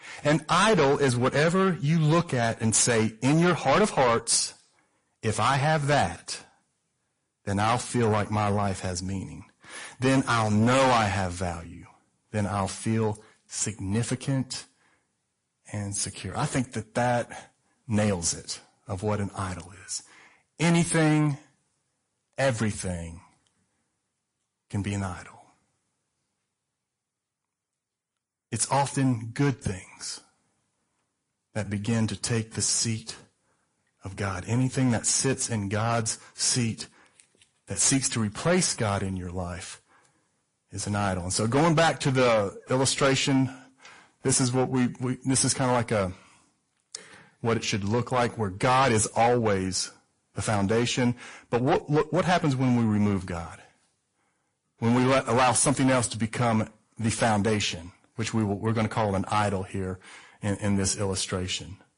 An idol is whatever you look at and say in your heart of hearts if I have that, then I'll feel like my life has meaning, then I'll know I have value. Then I'll feel significant and secure. I think that that nails it of what an idol is. Anything, everything can be an idol. It's often good things that begin to take the seat of God. Anything that sits in God's seat that seeks to replace God in your life. Is an idol, and so going back to the illustration, this is what we, we this is kind of like a what it should look like, where God is always the foundation. But what what, what happens when we remove God, when we let, allow something else to become the foundation, which we will, we're going to call an idol here, in, in this illustration?